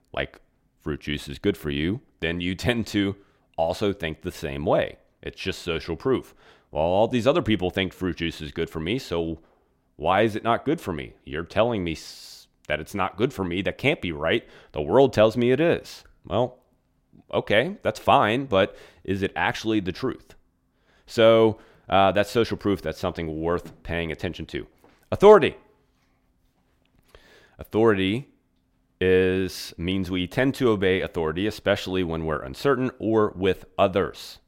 like fruit juice is good for you, then you tend to also think the same way. It's just social proof. Well, all these other people think fruit juice is good for me. So, why is it not good for me? You're telling me that it's not good for me. That can't be right. The world tells me it is. Well, okay, that's fine. But is it actually the truth? So, uh, that's social proof. That's something worth paying attention to. Authority. Authority is means we tend to obey authority, especially when we're uncertain or with others,